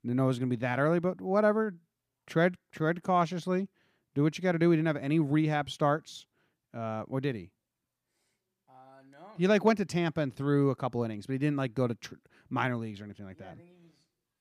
Didn't know it was going to be that early, but whatever. Tread, tread cautiously do what you gotta do we didn't have any rehab starts uh or did he uh, no he like went to tampa and threw a couple innings but he didn't like go to tr- minor leagues or anything like yeah,